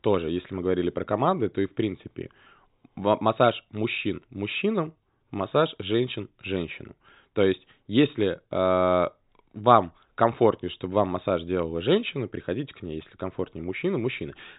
тоже. Если мы говорили про команды, то и в принципе массаж мужчин мужчинам, массаж женщин-женщину. То есть, если а, вам комфортнее, чтобы вам массаж делала женщина, приходите к ней, если комфортнее мужчина, мужчина.